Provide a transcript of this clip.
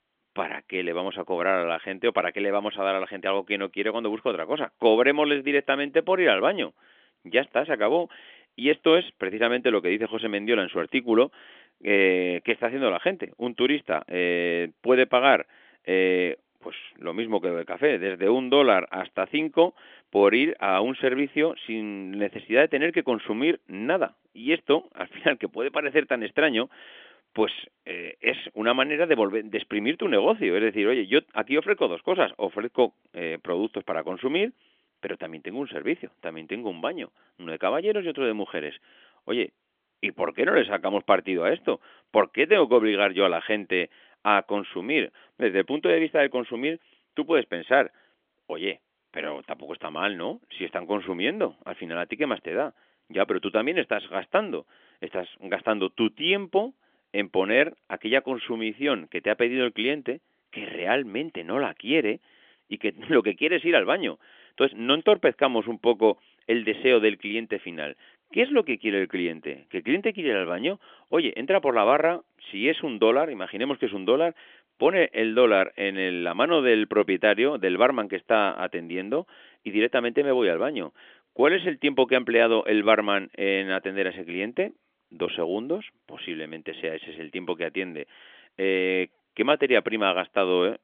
¿Para qué le vamos a cobrar a la gente? ¿O para qué le vamos a dar a la gente algo que no quiere cuando busca otra cosa? Cobrémosles directamente por ir al baño. Ya está, se acabó. Y esto es precisamente lo que dice José Mendiola en su artículo. Eh, ¿Qué está haciendo la gente? Un turista eh, puede pagar, eh, pues lo mismo que el café, desde un dólar hasta cinco por ir a un servicio sin necesidad de tener que consumir nada. Y esto, al final, que puede parecer tan extraño, pues eh, es una manera de, volver, de exprimir tu negocio. Es decir, oye, yo aquí ofrezco dos cosas. Ofrezco eh, productos para consumir, pero también tengo un servicio, también tengo un baño, uno de caballeros y otro de mujeres. Oye, ¿y por qué no le sacamos partido a esto? ¿Por qué tengo que obligar yo a la gente a consumir? Desde el punto de vista del consumir, tú puedes pensar, oye, pero tampoco está mal, ¿no? Si están consumiendo, al final a ti qué más te da. Ya, pero tú también estás gastando, estás gastando tu tiempo en poner aquella consumición que te ha pedido el cliente, que realmente no la quiere, y que lo que quiere es ir al baño. Entonces, no entorpezcamos un poco el deseo del cliente final. ¿Qué es lo que quiere el cliente? ¿Que el cliente quiere ir al baño? Oye, entra por la barra, si es un dólar, imaginemos que es un dólar, pone el dólar en el, la mano del propietario, del barman que está atendiendo, y directamente me voy al baño. ¿Cuál es el tiempo que ha empleado el barman en atender a ese cliente? ¿Dos segundos? Posiblemente sea. Ese es el tiempo que atiende. Eh, ¿Qué materia prima ha gastado?